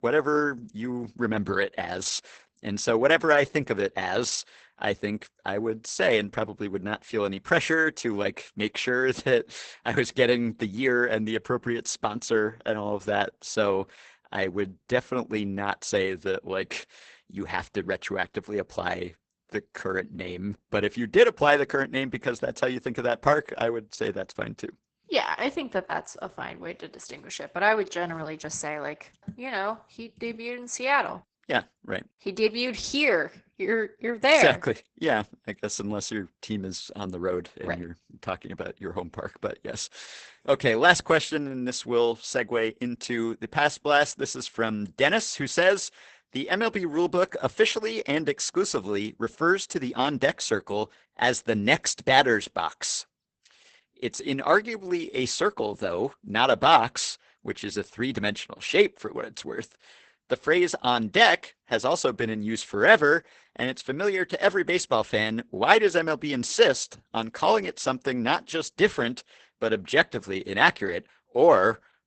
whatever you remember it as. And so, whatever I think of it as. I think I would say, and probably would not feel any pressure to like make sure that I was getting the year and the appropriate sponsor and all of that. So I would definitely not say that like you have to retroactively apply the current name. But if you did apply the current name because that's how you think of that park, I would say that's fine too. Yeah, I think that that's a fine way to distinguish it. But I would generally just say, like, you know, he debuted in Seattle. Yeah, right. He debuted here. You're you're there exactly. Yeah, I guess unless your team is on the road and right. you're talking about your home park, but yes. Okay, last question, and this will segue into the past blast. This is from Dennis, who says the MLB rulebook officially and exclusively refers to the on deck circle as the next batter's box. It's inarguably a circle, though not a box, which is a three dimensional shape. For what it's worth. The phrase on deck has also been in use forever, and it's familiar to every baseball fan. Why does MLB insist on calling it something not just different, but objectively inaccurate? Or